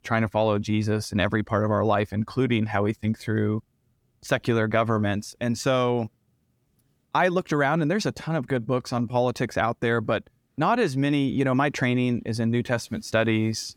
trying to follow Jesus in every part of our life, including how we think through secular governments. And so, I looked around, and there's a ton of good books on politics out there, but not as many. You know, my training is in New Testament studies,